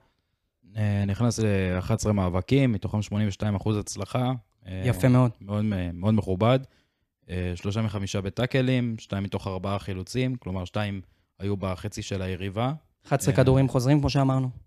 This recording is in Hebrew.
נכנס ל-11 מאבקים, מתוכם 82% הצלחה. יפה מאוד. מאוד, מאוד מכובד. שלושה מחמישה בטאקלים, שתיים מתוך ארבעה חילוצים, כלומר שתיים היו בחצי של היריבה. 11 כדורים חוזרים, כמו שאמרנו.